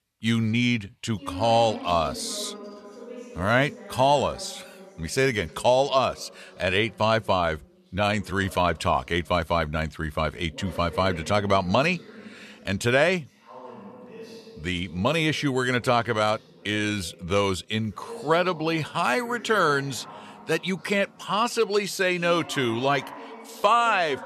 you need to call us. All right? Call us. Let me say it again. Call us at 855 855- 935 talk, 855 935 to talk about money. And today, the money issue we're going to talk about is those incredibly high returns that you can't possibly say no to, like